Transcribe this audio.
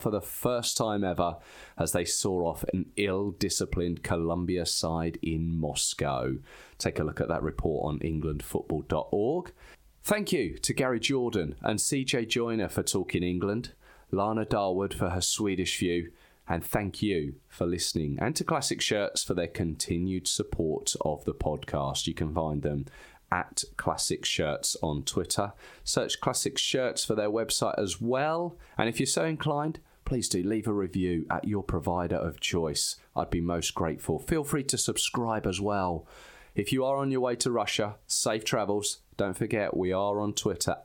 for the first time ever as they saw off an ill-disciplined Colombia side in Moscow. Take a look at that report on englandfootball.org. Thank you to Gary Jordan and CJ Joyner for talking England, Lana Darwood for her Swedish view, and thank you, for listening and to Classic Shirts for their continued support of the podcast. You can find them at Classic Shirts on Twitter. Search Classic Shirts for their website as well. And if you're so inclined, please do leave a review at your provider of choice. I'd be most grateful. Feel free to subscribe as well. If you are on your way to Russia, safe travels. Don't forget we are on Twitter